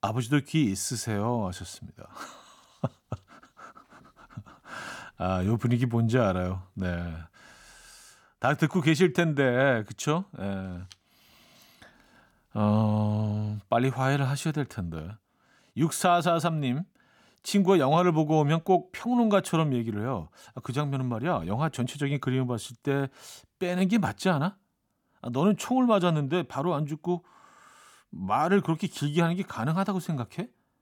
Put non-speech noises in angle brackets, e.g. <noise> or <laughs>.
아버지도 귀 있으세요 하셨습니다. <laughs> 아, 요 분위기 뭔지 알아요. 네, 다 듣고 계실 텐데, 그죠? 네. 어, 빨리 화해를 하셔야 될 텐데. 6443님, 친구가 영화를 보고 오면 꼭 평론가처럼 얘기를 해요. 그 장면은 말이야, 영화 전체적인 그림을 봤을 때 빼는 게 맞지 않아? 너는 총을 맞았는데 바로 안 죽고 말을 그렇게 길게 하는 게 가능하다고 생각해?